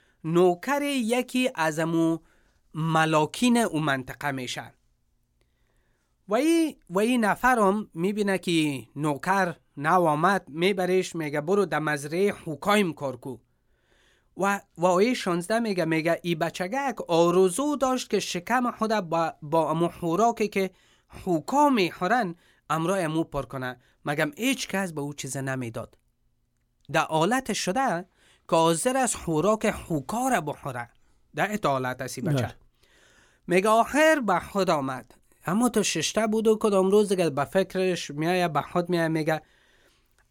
نوکر یکی از امو ملاکین او منطقه میشه و ای, و این نفر هم میبینه که نوکر نو آمد میبرش میگه برو در مزره حکایم کار کو و وای ای شانزده میگه میگه ای بچگه اک آرزو داشت که شکم خود با, با حوراکی که حوکا میخورن امرای مو پر کنه مگم هیچ کس به او چیز نمیداد در دا آلت شده که آزر از خوراک حکار بخوره در ایت آلت هستی بچه میگه آخر به خود آمد اما تو ششته بود و کدام روز دیگه به فکرش میای به خود میای میگه